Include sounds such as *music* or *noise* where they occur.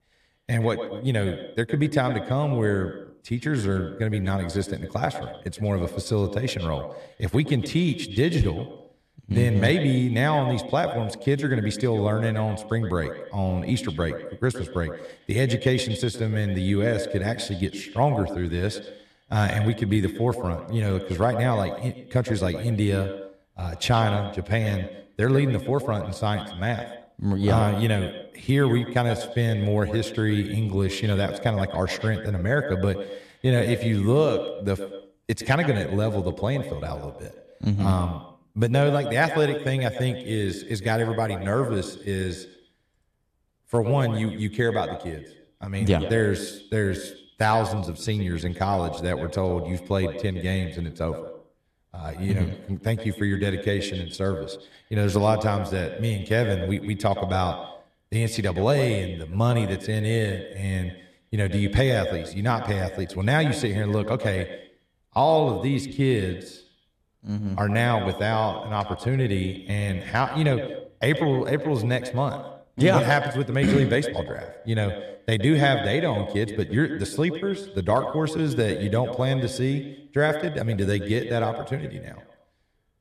And what you know, there could be time to come where teachers are going to be non-existent in the classroom. It's more of a facilitation role. If we can teach digital, then mm-hmm. maybe now on these platforms, kids are going to be still learning on spring break, on Easter break, Christmas break. The education system in the U.S. could actually get stronger through this, uh, and we could be the forefront. You know, because right now, like in- countries like India, uh, China, Japan, they're leading the forefront in science, and math. Yeah, uh, you know here we kind of spend more history english you know that's kind of like our strength in america but you know if you look the it's kind of going to level the playing field out a little bit mm-hmm. um but no like the athletic thing i think is is got everybody nervous is for one you you care about the kids i mean yeah. there's there's thousands of seniors in college that were told you've played 10 games and it's over uh you mm-hmm. know thank you for your dedication and service you know there's a lot of times that me and kevin we we talk about the ncaa and the money that's in it and you know do you pay athletes do you not pay athletes well now you sit here and look okay all of these kids mm-hmm. are now without an opportunity and how you know april april's next month yeah. you know what happens with the major league *clears throat* baseball draft you know they do have data on kids but you're the sleepers the dark horses that you don't plan to see drafted i mean do they get that opportunity now